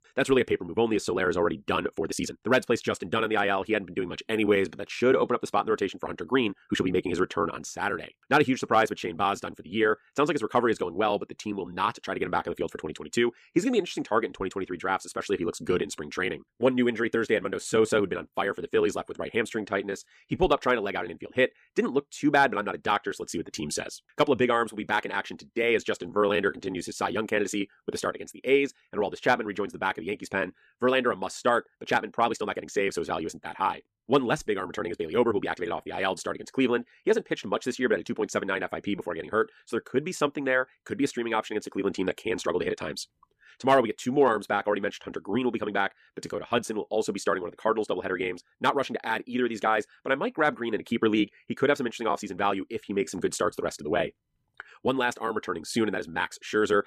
That's really a paper move only, as Soler is already done for the season. The Reds placed Justin Dunn on the IL. He hadn't been doing much anyways, but that should open up the spot in the rotation for Hunter Green, who shall be making his return on Saturday. Not a huge surprise, but Shane Baz done for the year. Sounds like his recovery is going well, but the team will not try to get him back on the field for 2022. He's going to be an interesting target in 2023 drafts, especially if he looks good in spring training. One new injury Thursday at Mundo Sosa, who'd been on fire for the Phillies, left with right hamstring tightness. He pulled up trying to leg out an infield hit. Didn't look too bad, but I'm not a doctor, so let's see what the team says. A couple of big arms will be back in action today as Justin Verlander continues his Cy Young candidacy. With a start against the A's, and Heraldis Chapman rejoins the back of the Yankees pen. Verlander a must start, but Chapman probably still not getting saved, so his value isn't that high. One less big arm returning is Bailey Ober, who will be activated off the IL to start against Cleveland. He hasn't pitched much this year, but had a 2.79 FIP before getting hurt, so there could be something there. Could be a streaming option against the Cleveland team that can struggle to hit at times. Tomorrow we get two more arms back. Already mentioned Hunter Green will be coming back. But Dakota Hudson will also be starting one of the Cardinals' doubleheader games. Not rushing to add either of these guys, but I might grab Green in a keeper league. He could have some interesting offseason value if he makes some good starts the rest of the way. One last arm returning soon, and that is Max Scherzer.